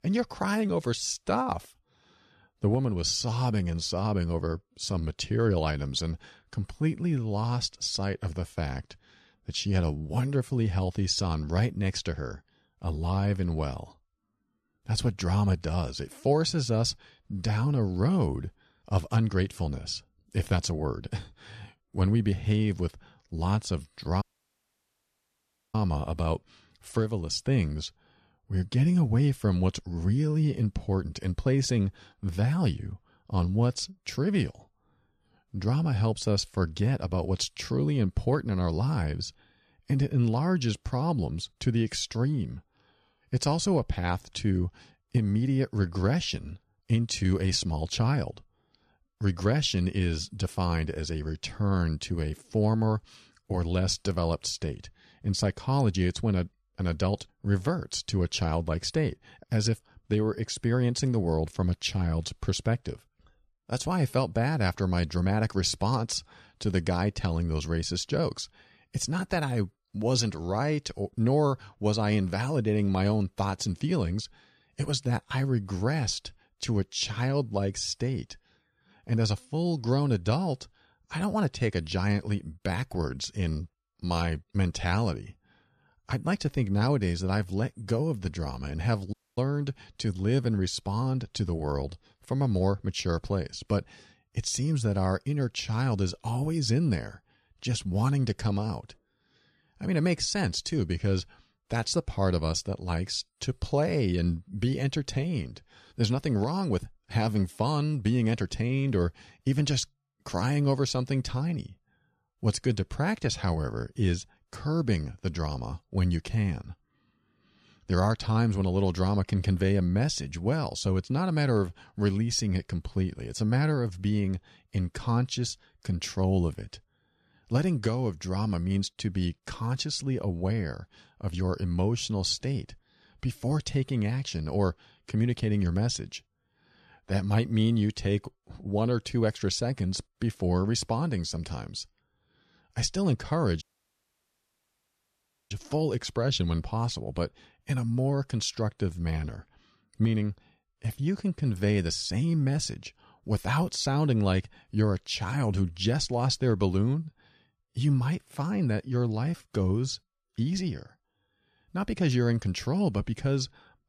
and you're crying over stuff. The woman was sobbing and sobbing over some material items and completely lost sight of the fact that she had a wonderfully healthy son right next to her alive and well that's what drama does it forces us down a road of ungratefulness if that's a word when we behave with lots of drama about frivolous things we're getting away from what's really important and placing value on what's trivial drama helps us forget about what's truly important in our lives and it enlarges problems to the extreme. It's also a path to immediate regression into a small child. Regression is defined as a return to a former or less developed state. In psychology, it's when a, an adult reverts to a childlike state, as if they were experiencing the world from a child's perspective. That's why I felt bad after my dramatic response to the guy telling those racist jokes. It's not that I. Wasn't right, nor was I invalidating my own thoughts and feelings. It was that I regressed to a childlike state. And as a full grown adult, I don't want to take a giant leap backwards in my mentality. I'd like to think nowadays that I've let go of the drama and have learned to live and respond to the world from a more mature place. But it seems that our inner child is always in there, just wanting to come out. I mean, it makes sense too, because that's the part of us that likes to play and be entertained. There's nothing wrong with having fun, being entertained, or even just crying over something tiny. What's good to practice, however, is curbing the drama when you can. There are times when a little drama can convey a message well. So it's not a matter of releasing it completely. It's a matter of being in conscious control of it. Letting go of drama means to be consciously aware of your emotional state before taking action or communicating your message. That might mean you take one or two extra seconds before responding sometimes. I still encourage full expression when possible, but in a more constructive manner, meaning, if you can convey the same message without sounding like you're a child who just lost their balloon, you might find that your life goes easier, not because you're in control, but because